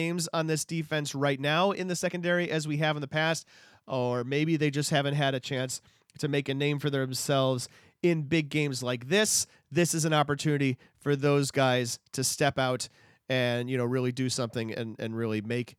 on this defense right now in the secondary as we have in the past or maybe they just haven't had a chance to make a name for themselves in big games like this, this is an opportunity for those guys to step out and you know really do something and, and really make